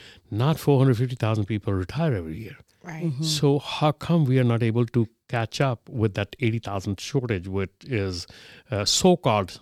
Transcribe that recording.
not 450000 people retire every year right mm-hmm. so how come we are not able to catch up with that 80000 shortage which is so called